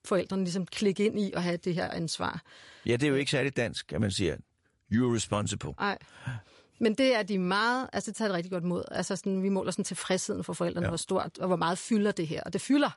forældrene ligesom klikke ind i og have det her ansvar? Ja, det er jo ikke særligt dansk, at man siger, you're responsible. Ej. Men det er de meget... Altså, det tager et rigtig godt mod. Altså, sådan, vi måler sådan tilfredsheden for forældrene, ja. hvor stort og hvor meget fylder det her. Og det fylder.